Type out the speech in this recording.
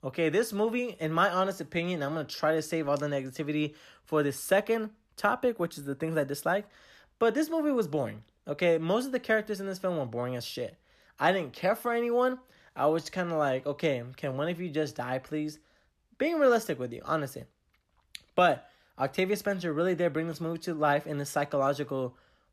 Okay, this movie in my honest opinion, I'm going to try to save all the negativity for the second topic, which is the things I dislike, but this movie was boring. Okay, most of the characters in this film were boring as shit. I didn't care for anyone. I was kind of like, okay, can one of you just die, please? Being realistic with you, honestly. But octavia spencer really did bring this movie to life in the psychological